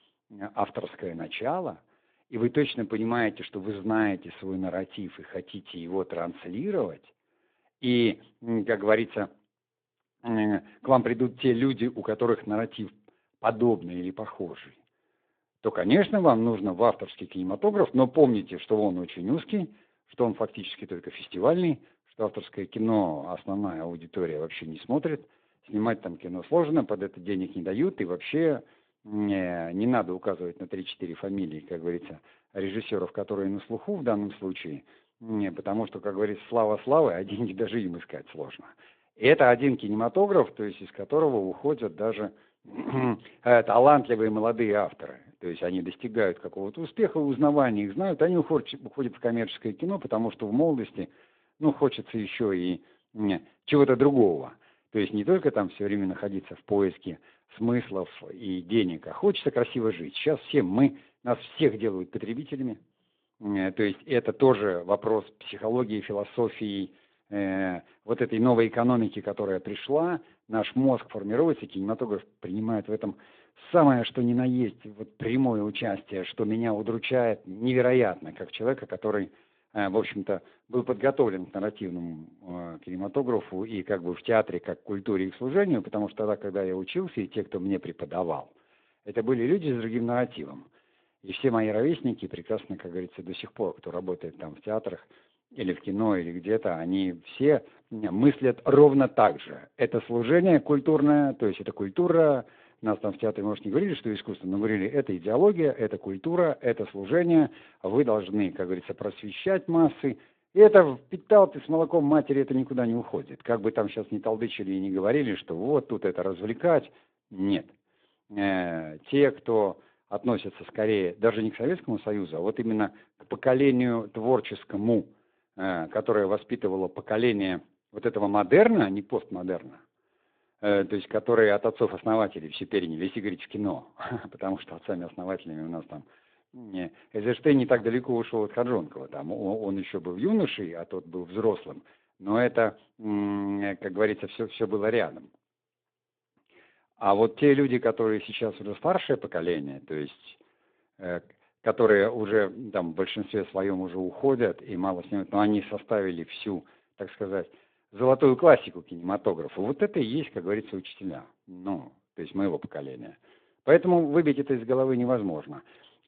авторское начало, и вы точно понимаете, что вы знаете свой нарратив и хотите его транслировать, и, как говорится, к вам придут те люди, у которых нарратив подобный или похожий, то, конечно, вам нужно в авторский кинематограф, но помните, что он очень узкий, что он фактически только фестивальный, что авторское кино основная аудитория вообще не смотрит, снимать там кино сложно, под это денег не дают, и вообще не, не надо указывать на 3-4 фамилии, как говорится, режиссеров, которые на слуху в данном случае, не, потому что, как говорится, слава славы, а деньги даже им искать сложно. И это один кинематограф, то есть из которого уходят даже кхм, талантливые молодые авторы, то есть они достигают какого-то успеха, узнавания, их знают, они уходят в коммерческое кино, потому что в молодости ну, хочется еще и не, чего-то другого. То есть не только там все время находиться в поиске смыслов и денег, а хочется красиво жить. Сейчас все мы, нас всех делают потребителями. То есть это тоже вопрос психологии, философии, э, вот этой новой экономики, которая пришла. Наш мозг формируется, кинематограф принимает в этом самое, что ни на есть, вот прямое участие, что меня удручает невероятно, как человека, который в общем-то, был подготовлен к нарративному к кинематографу и как бы в театре как к культуре и к служению, потому что тогда, когда я учился, и те, кто мне преподавал, это были люди с другим нарративом. И все мои ровесники, прекрасно, как говорится, до сих пор, кто работает там в театрах или в кино, или где-то, они все мыслят ровно так же. Это служение культурное, то есть это культура, нас там в театре, может, не говорили, что искусство, но говорили, это идеология, это культура, это служение, вы должны, как говорится, просвещать массы, и это впитал ты с молоком матери, это никуда не уходит. Как бы там сейчас ни толдычили и не говорили, что вот тут это развлекать, нет. Э-э- те, кто относятся скорее, даже не к Советскому Союзу, а вот именно к поколению творческому которая воспитывала поколение вот этого модерна, а не постмодерна, э, то есть которые от отцов-основателей все переняли, и, говорить в кино, потому что отцами-основателями у нас там э, Эйзерштейн не так далеко ушел от Ходжонкова, там он еще был юношей, а тот был взрослым, но это, м-м, как говорится, все, все было рядом. А вот те люди, которые сейчас уже старшее поколение, то есть э, которые уже там, в большинстве своем уже уходят и мало снимают, но они составили всю, так сказать, золотую классику кинематографа. Вот это и есть, как говорится, учителя, ну, то есть моего поколения. Поэтому выбить это из головы невозможно.